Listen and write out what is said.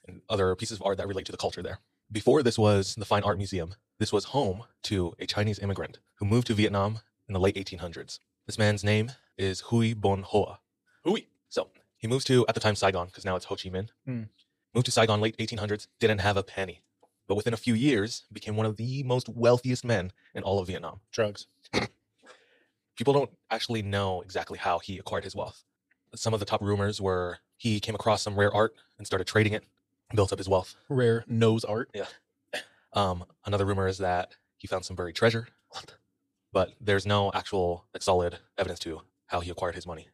and other pieces of art that relate to the culture there. Before this was the Fine Art Museum, this was home to a Chinese immigrant who moved to Vietnam in the late 1800s. This man's name is Huy Bon Hoa. Huy. So, he moves to at the time Saigon, cuz now it's Ho Chi Minh. Mm moved to saigon late 1800s didn't have a penny but within a few years became one of the most wealthiest men in all of vietnam drugs people don't actually know exactly how he acquired his wealth some of the top rumors were he came across some rare art and started trading it built up his wealth rare nose art yeah um another rumor is that he found some buried treasure. but there's no actual like solid evidence to how he acquired his money.